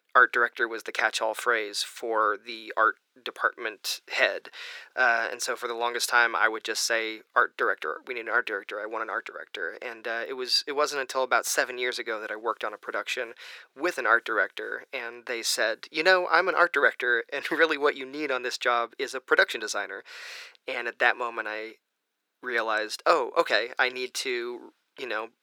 art director was the catch-all phrase for the art department head, uh, and so for the longest time, I would just say, "Art director, we need an art director. I want an art director." And uh, it was. It wasn't until about seven years ago that I worked on a production with an art director, and they said, "You know, I'm an art director, and really, what you need on this job is a production designer." And at that moment, I. Realized, oh, okay, I need to, you know,